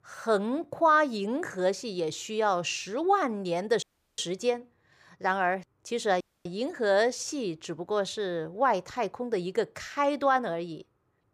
横跨银河系也需要十万年的时间。然而，其实啊，银河系只不过是外太空的一个开端而已